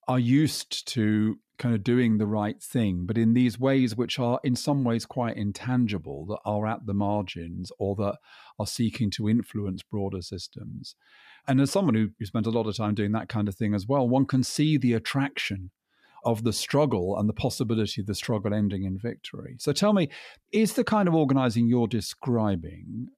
Are used to kind of doing the right thing, but in these ways which are in some ways quite intangible, that are at the margins or that are seeking to influence broader systems. And as someone who, who spent a lot of time doing that kind of thing as well, one can see the attraction of the struggle and the possibility of the struggle ending in victory. So tell me, is the kind of organizing you're describing,